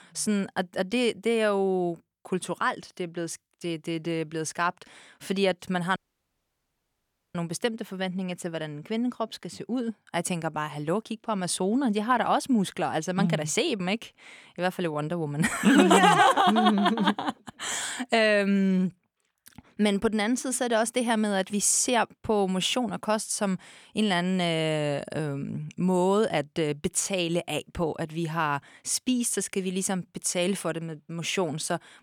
og det, det er jo kulturelt, det er, blevet, det, det, det er blevet skabt, fordi at man har nogle bestemte forventninger til, hvordan en kvindekrop skal se ud, og jeg tænker bare, hallo, kig på Amazoner, de har da også muskler, altså man mm. kan da se dem, ikke? I hvert fald i Wonder Woman. øhm, men på den anden side, så er det også det her med, at vi ser på motion og kost som en eller anden øh, øh, måde at betale af på. At vi har spist, så skal vi ligesom betale for det med motion. Så